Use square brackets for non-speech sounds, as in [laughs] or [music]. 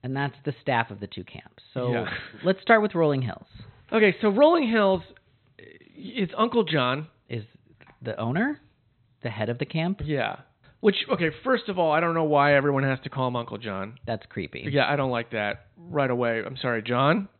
and that's the staff of the two camps. So yeah. [laughs] let's start with Rolling Hills. Okay, so Rolling Hills, it's Uncle John is the owner the head of the camp yeah which okay first of all i don't know why everyone has to call him uncle john that's creepy but yeah i don't like that right away i'm sorry john